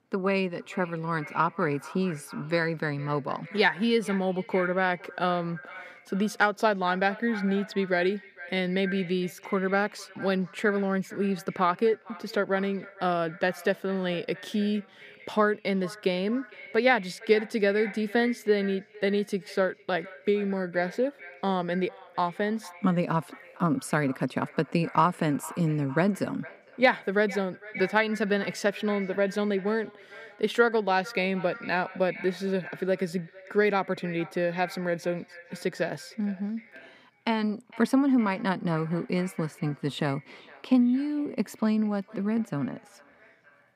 the way that Trevor Lawrence operates, he's very very mobile. Yeah, he is a mobile quarterback. Um, so these outside linebackers need to be ready, and maybe these quarterbacks when Trevor Lawrence leaves the pocket to start running, uh, that's definitely a key part in this game but yeah just get it together defense they need they need to start like being more aggressive um and the offense well the off i'm um, sorry to cut you off but the offense in the red zone yeah the red zone the titans have been exceptional in the red zone they weren't they struggled last game but now but this is a, i feel like it's a great opportunity to have some red zone success mm-hmm. and for someone who might not know who is listening to the show can you explain what the red zone is